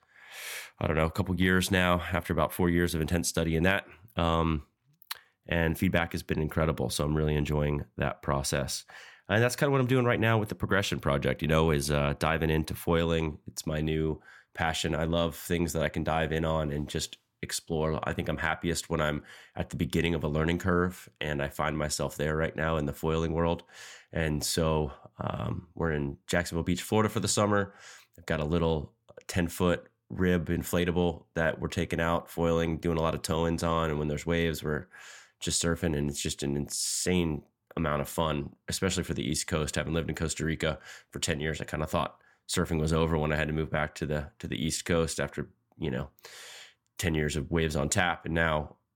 I don't know, a couple years now, after about four years of intense study in that. Um, and feedback has been incredible. So, I'm really enjoying that process and that's kind of what i'm doing right now with the progression project you know is uh, diving into foiling it's my new passion i love things that i can dive in on and just explore i think i'm happiest when i'm at the beginning of a learning curve and i find myself there right now in the foiling world and so um, we're in jacksonville beach florida for the summer i've got a little 10 foot rib inflatable that we're taking out foiling doing a lot of tow-ins on and when there's waves we're just surfing and it's just an insane Amount of fun, especially for the East Coast. Having lived in Costa Rica for 10 years, I kind of thought surfing was over when I had to move back to the to the east coast after, you know, 10 years of waves on tap. And now,